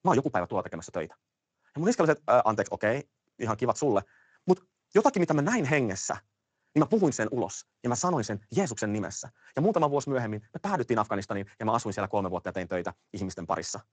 mä oon joku päivä tuolla tekemässä töitä. Ja mun että äh, anteeksi, okei, okay, ihan kivat sulle, mutta jotakin, mitä mä näin hengessä, niin mä puhuin sen ulos ja mä sanoin sen Jeesuksen nimessä. Ja muutama vuosi myöhemmin me päädyttiin Afganistaniin ja mä asuin siellä kolme vuotta ja tein töitä ihmisten parissa.